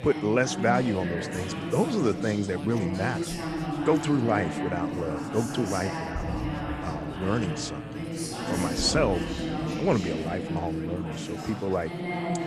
put less value on those things, but those are the things that really matter. Go through life without love, go through life without uh, learning something. For myself, I want to be a lifelong learner. So, people like